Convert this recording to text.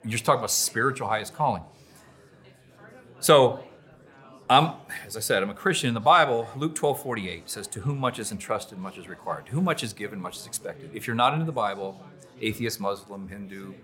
just talking about spiritual highest calling. So I'm, as I said, I'm a Christian in the Bible. Luke 12, 48 says to whom much is entrusted, much is required. To whom much is given, much is expected. If you're not into the Bible, atheist, Muslim, Hindu,